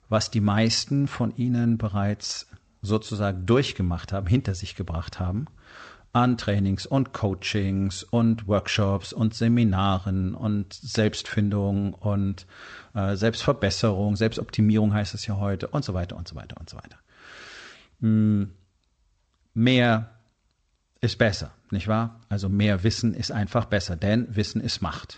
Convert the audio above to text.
was die meisten von Ihnen bereits sozusagen durchgemacht haben, hinter sich gebracht haben an Trainings und Coachings und Workshops und Seminaren und Selbstfindung und äh, Selbstverbesserung, Selbstoptimierung heißt es ja heute und so weiter und so weiter und so weiter. Hm. Mehr ist besser, nicht wahr? Also mehr Wissen ist einfach besser, denn Wissen ist Macht.